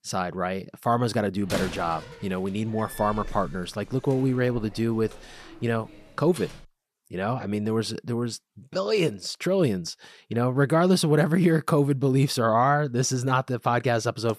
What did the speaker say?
side. Right, pharma's got to do a better job. You know, we need more pharma partners. Like, look what we were able to do with, you know, COVID you know i mean there was there was billions trillions you know regardless of whatever your covid beliefs are are this is not the podcast episode